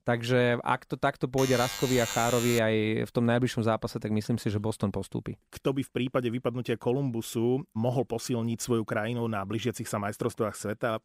Takže ak to takto pôjde Raskovi a Chárovi aj v tom najbližšom zápase, tak myslím si, že Boston postúpi. Kto by v prípade vypadnutia Kolumbusu mohol posilniť svoju krajinu na blížiacich sa majstrovstvách sveta?